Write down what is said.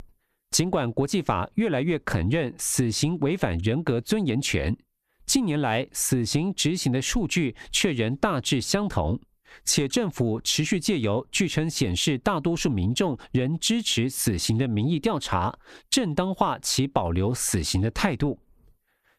尽管国际法越来越肯认死刑违反人格尊严权，近年来死刑执行的数据却仍大致相同，且政府持续借由据称显示大多数民众仍支持死刑的民意调查。正当化其保留死刑的态度